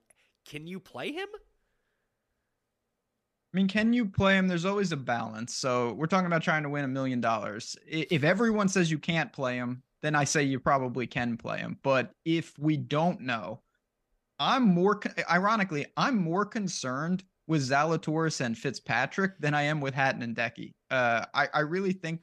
can you play him? I mean, can you play him? There's always a balance. So we're talking about trying to win a million dollars. If everyone says you can't play him, then I say you probably can play him. But if we don't know, I'm more, ironically, I'm more concerned with Zalatoris and Fitzpatrick than I am with Hatton and Decky. Uh, I, I really think